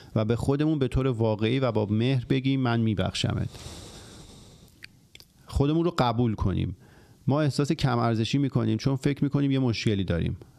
و به خودمون به طور واقعی و با مهر بگیم من میبخشمت خودمون رو قبول کنیم ما احساس کم ارزشی میکنیم چون فکر میکنیم یه مشکلی داریم